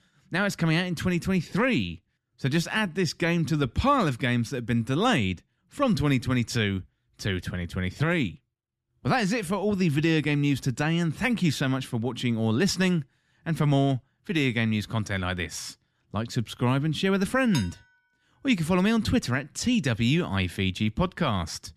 now it's coming out in 2023 so just add this game to the pile of games that have been delayed from 2022 to 2023 well that is it for all the video game news today and thank you so much for watching or listening and for more video game news content like this like subscribe and share with a friend or you can follow me on twitter at twifg podcast